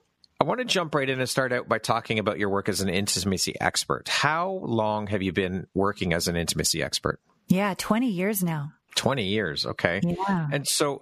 I want to jump right in and start out by talking about your work as an intimacy expert. How long have you been working as an intimacy expert? Yeah, 20 years now. 20 years. Okay. Yeah. And so